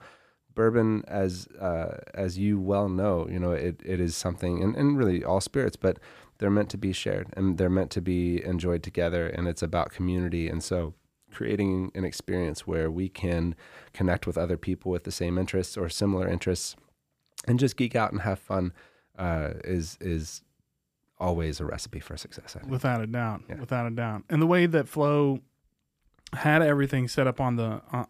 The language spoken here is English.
bourbon, as uh, as you well know, you know it, it is something, and and really all spirits, but they're meant to be shared and they're meant to be enjoyed together. And it's about community, and so creating an experience where we can connect with other people with the same interests or similar interests, and just geek out and have fun. Uh, is is always a recipe for success. I think. Without a doubt, yeah. without a doubt. And the way that Flo had everything set up on the